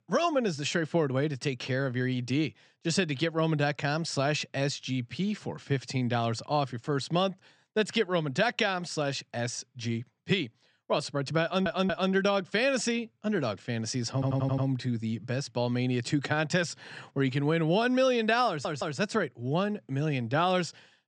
roman is the straightforward way to take care of your ed just head to getroman.com slash sgp for $15 off your first month That's us get slash sgp P. We're also brought to you by Underdog Fantasy. Underdog Fantasy is home to the Best Ball Mania 2 contest where you can win $1 million. That's right, $1 million.